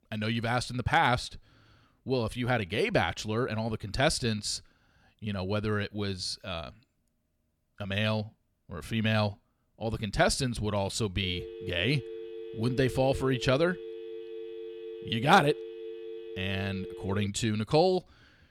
I know you've asked in the past well, if you had a gay bachelor and all the contestants, you know, whether it was uh, a male or a female, all the contestants would also be gay, wouldn't they fall for each other? You got it. And according to Nicole,